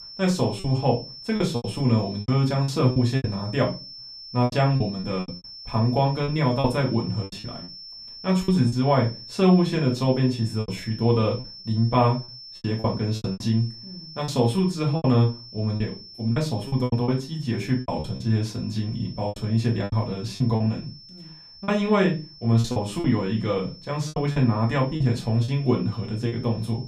，在手术后，这个手术呢，我们就是将射护线拿掉，那将我们的膀胱跟尿道再吻合起来。那除此之外，射物线的周边其实有许多的淋巴、血管跟神经。嗯、那手术之后呢，我们就我们在手术中都会积极的去保存这些神经，以保存一些良好的性功能。嗯、那因为我们手术有一个将射物线拿掉并且重新吻合的这个动作